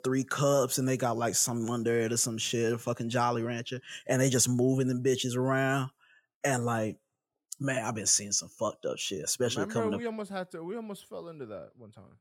three cups and they got like something under it or some shit a fucking jolly rancher and they just moving the bitches around and like man i've been seeing some fucked up shit especially coming we to... almost had to we almost fell into that one time